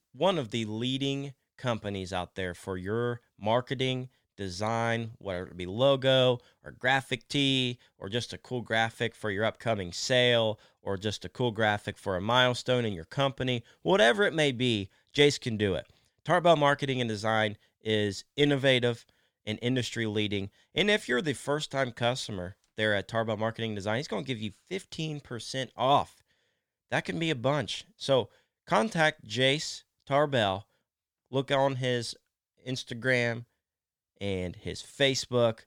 one of the leading companies out there for your marketing, design, whatever it be logo or graphic tee or just a cool graphic for your upcoming sale or just a cool graphic for a milestone in your company, whatever it may be, Jace can do it. Tarbell Marketing and Design is innovative and industry leading. And if you're the first time customer there at Tarbell Marketing and Design, he's going to give you fifteen percent off. That can be a bunch. So contact Jace Tarbell. Look on his Instagram and his Facebook,